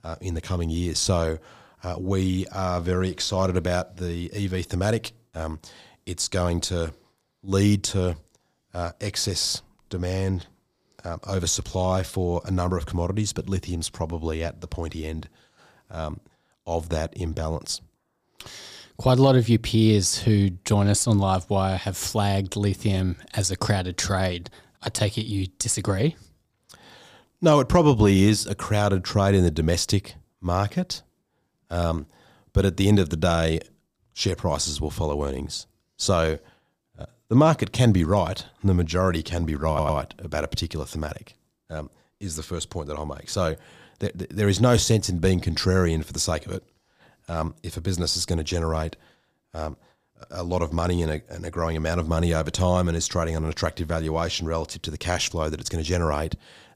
in the coming years. So uh, we are very excited about the EV thematic. it's going to lead to uh, excess demand, um, oversupply for a number of commodities, but lithium's probably at the pointy end um, of that imbalance. Quite a lot of your peers who join us on Livewire have flagged lithium as a crowded trade. I take it you disagree? No, it probably is a crowded trade in the domestic market, um, but at the end of the day, share prices will follow earnings. So uh, the market can be right, and the majority can be right about a particular thematic um, is the first point that I'll make. So th- th- there is no sense in being contrarian for the sake of it. Um, if a business is going to generate um, a lot of money a- and a growing amount of money over time and is trading on an attractive valuation relative to the cash flow that it's going to generate,